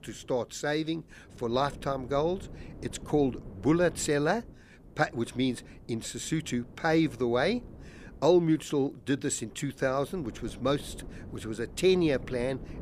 to start saving for lifetime goals. It's called Bula Tsele, which means in Susutu, pave the way. Old Mutual did this in 2000 which was most which was a 10-year plan